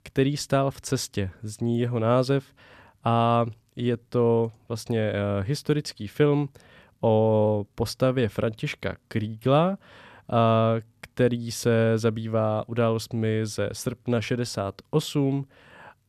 který stál v cestě, zní jeho název a je to vlastně historický film o postavě Františka Krígla, a který se zabývá událostmi ze srpna 68